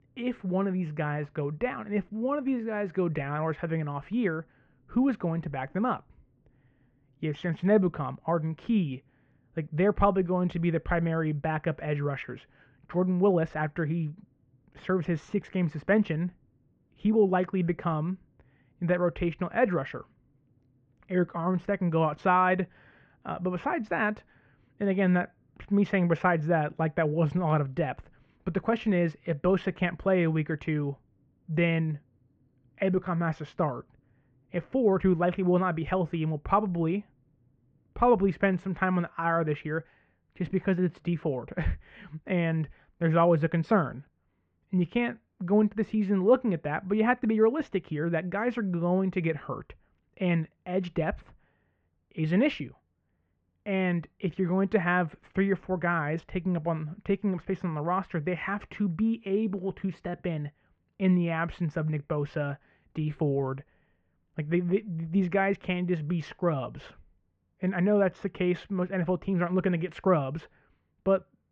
if one of these guys go down? And if one of these guys go down or is having an off year, who is going to back them up? You have Samson Arden Key. Like they're probably going to be the primary backup edge rushers. Jordan Willis, after he serves his six game suspension, he will likely become that rotational edge rusher. Eric Armstead can go outside. Uh, but besides that, and again that me saying besides that, like that wasn't a lot of depth. But the question is, if Bosa can't play a week or two, then Ebukam has to start a ford who likely will not be healthy and will probably probably spend some time on the IR this year just because it's d ford and there's always a concern and you can't go into the season looking at that but you have to be realistic here that guys are going to get hurt and edge depth is an issue and if you're going to have three or four guys taking up on taking up space on the roster they have to be able to step in in the absence of nick bosa d ford like they, they, these guys can't just be scrubs. And I know that's the case. Most NFL teams aren't looking to get scrubs. But